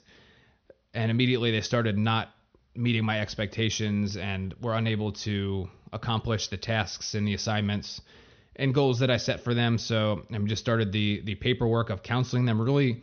and immediately they started not meeting my expectations and were unable to accomplish the tasks and the assignments and goals that I set for them so I just started the the paperwork of counseling them really